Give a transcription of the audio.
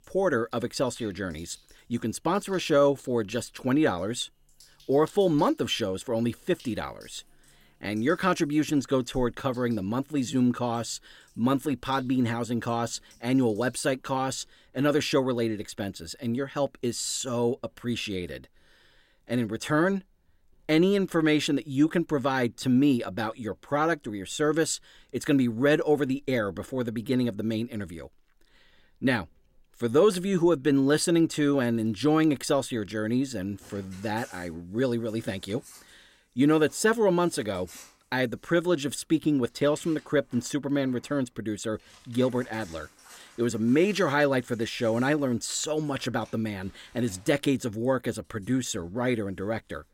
of Excelsior journeys, you can sponsor a show for just $20. Or a full month of shows for only $50. And your contributions go toward covering the monthly Zoom costs, monthly Podbean housing costs, annual website costs, and other show related expenses. And your help is so appreciated. And in return, any information that you can provide to me about your product or your service, it's going to be read over the air before the beginning of the main interview. Now, for those of you who have been listening to and enjoying excelsior journeys and for that i really really thank you you know that several months ago i had the privilege of speaking with tales from the crypt and superman returns producer gilbert adler it was a major highlight for this show and i learned so much about the man and his decades of work as a producer writer and director